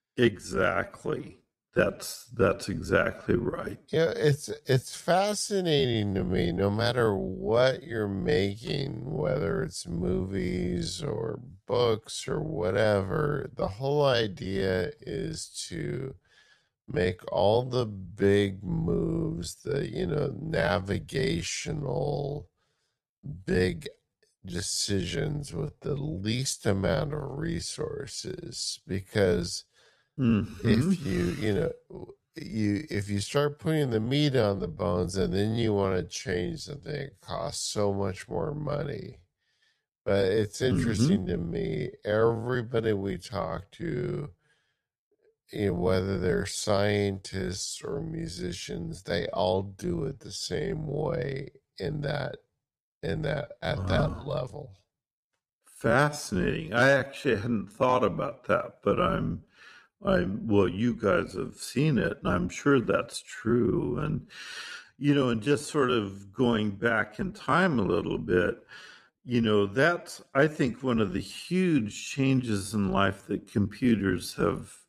exactly that's that's exactly right yeah you know, it's it's fascinating to me no matter what you're making whether it's movies or books or whatever the whole idea is to make all the big moves the you know navigational big decisions with the least amount of resources because mm-hmm. if you you know you if you start putting the meat on the bones and then you want to change something it costs so much more money but it's interesting mm-hmm. to me. Everybody we talk to, you know, whether they're scientists or musicians, they all do it the same way in that in that at uh, that level. Fascinating. I actually hadn't thought about that, but I'm I'm well. You guys have seen it, and I'm sure that's true. And you know, and just sort of going back in time a little bit, you know, that's I think one of the huge changes in life that computers have